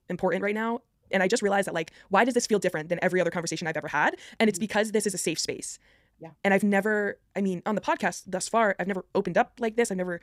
important right now. And I just realized that, like, why does this feel different than every other conversation I've ever had? And it's because this is a safe space. Yeah. And I've never, I mean, on the podcast thus far, I've never opened up like this. I've never